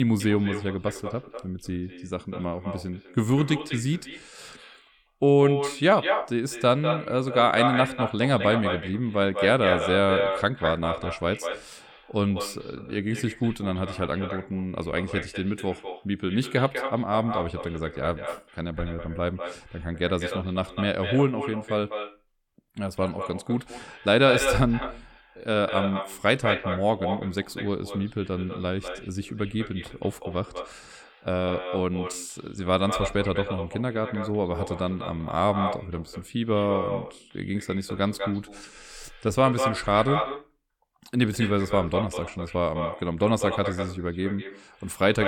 was ich ja gebastelt habe, damit sie die Sachen immer auch ein bisschen gewürdigt sieht. Und ja, die ist dann äh, sogar eine Nacht noch länger bei mir geblieben, weil Gerda sehr krank war nach der Schweiz und äh, ihr ging es nicht gut und dann hatte ich halt angeboten, also eigentlich hätte ich den Mittwoch Miepel nicht gehabt am Abend, aber ich habe dann gesagt, ja, kann er ja bei mir dann bleiben, dann kann Gerda sich noch eine Nacht mehr erholen auf jeden Fall, das war dann auch ganz gut, leider ist dann äh, am Freitagmorgen um 6 Uhr ist Miepel dann leicht sich übergebend aufgewacht. Uh, und sie war dann zwar später doch noch im Kindergarten und so, aber hatte dann am Abend auch wieder ein bisschen Fieber und ihr ging es dann nicht so ganz gut. Das war ein bisschen schade. Nee, beziehungsweise das war am Donnerstag schon, das war am, genau, am Donnerstag hatte sie sich übergeben und